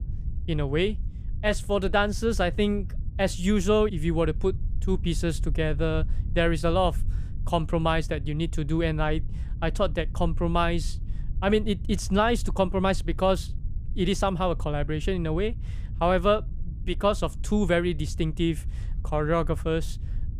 in a way as for the dancers i think as usual if you were to put two pieces together there is a lot of compromise that you need to do and i i thought that compromise i mean it, it's nice to compromise because it is somehow a collaboration in a way however because of two very distinctive choreographers